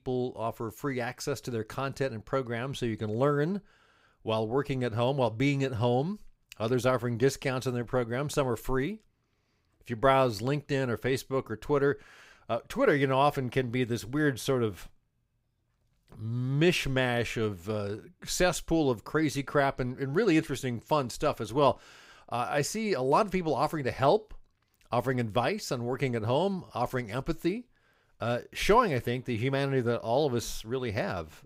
offer free access to their content and programs so you can learn while working at home, while being at home. Others offering discounts on their programs. Some are free. If you browse LinkedIn or Facebook or Twitter, uh, Twitter, you know, often can be this weird sort of Mishmash of uh, cesspool of crazy crap and, and really interesting, fun stuff as well. Uh, I see a lot of people offering to help, offering advice on working at home, offering empathy, uh, showing I think the humanity that all of us really